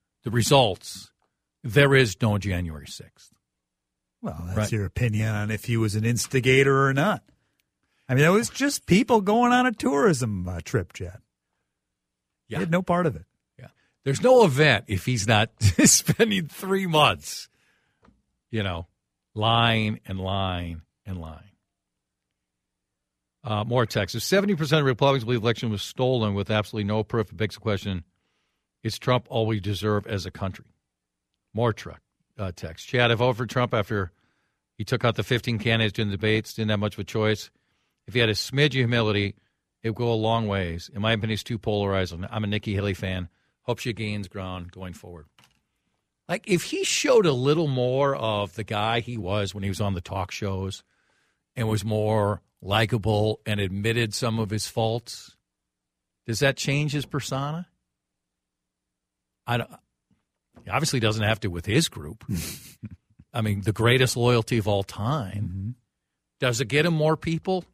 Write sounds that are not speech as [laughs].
the results, there is no January sixth. Well, that's right? your opinion on if he was an instigator or not. I mean, it was just people going on a tourism uh, trip, Jet. Yeah, he had no part of it. Yeah, there's no event if he's not [laughs] spending three months, you know, lying and lying and lying. Uh, more text. If 70% of Republicans believe the election was stolen with absolutely no proof, it begs the question, is Trump all we deserve as a country? More truck uh, text. Chad, I voted for Trump after he took out the 15 candidates during the debates, didn't have much of a choice. If he had a smidge of humility, it would go a long ways. In my opinion, he's too polarized. I'm a Nikki Haley fan. Hope she gains ground going forward. Like, if he showed a little more of the guy he was when he was on the talk shows and was more likable and admitted some of his faults does that change his persona i don't he obviously doesn't have to with his group [laughs] i mean the greatest loyalty of all time mm-hmm. does it get him more people